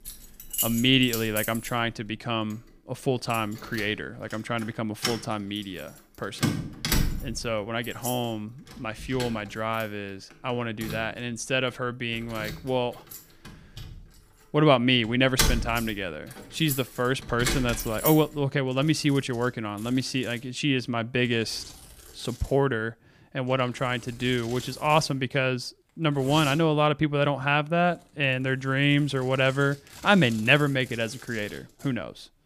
immediately like i'm trying to become a full-time creator like i'm trying to become a full-time media person and so when i get home my fuel my drive is i want to do that and instead of her being like well what about me? We never spend time together. She's the first person that's like, oh, well, okay, well, let me see what you're working on. Let me see. Like, she is my biggest supporter and what I'm trying to do, which is awesome because number one, I know a lot of people that don't have that and their dreams or whatever. I may never make it as a creator. Who knows?